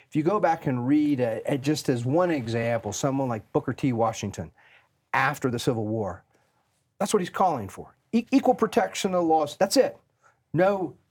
if you go back and read just as one example, someone like Booker T. Washington after the Civil War, that's what he's calling for. E- equal protection of the laws, that's it. No